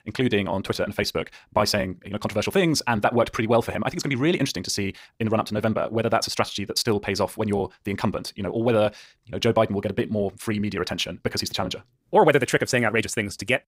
including on Twitter and Facebook by saying you know controversial things and that worked pretty well for him. I think it's going to be really interesting to see in the run up to November whether that's a strategy that still pays off when you're the incumbent you know or whether you know Joe Biden will get a bit more free media attention because he's the challenger or whether the trick of saying outrageous things to get